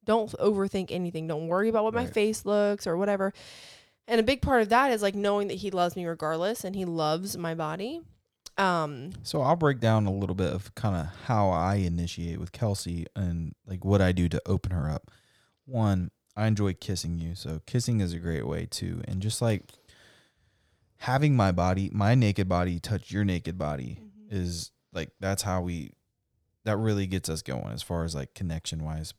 don't overthink anything. Don't worry about what right. my face looks or whatever. And a big part of that is like knowing that he loves me regardless, and he loves my body. Um, so, I'll break down a little bit of kind of how I initiate with Kelsey and like what I do to open her up. One, I enjoy kissing you. So, kissing is a great way too. And just like having my body, my naked body, touch your naked body mm-hmm. is like that's how we, that really gets us going as far as like connection wise.